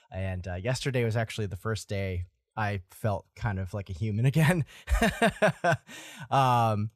And uh, yesterday was actually the first day I felt kind of like a human again. um,